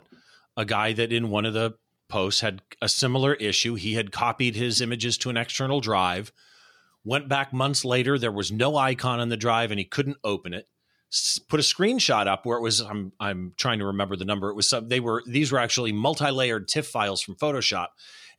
a guy that in one of the posts had a similar issue he had copied his images to an external drive went back months later there was no icon on the drive and he couldn't open it put a screenshot up where it was. I'm, I'm trying to remember the number. It was some, they were, these were actually multi-layered TIFF files from Photoshop.